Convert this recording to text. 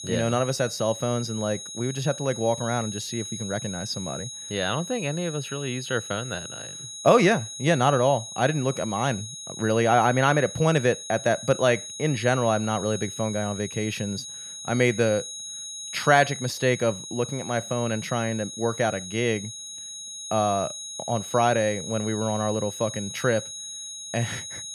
you know none of us had cell phones and like we would just have to like walk around and just see if we can recognize somebody yeah i don't think any of us really used our phone that night oh yeah yeah not at all i didn't look at mine really i, I mean i made a point of it at that but like in general i'm not really a big phone guy on vacations i made the tragic mistake of looking at my phone and trying to work out a gig uh, on friday when we were on our little fucking trip and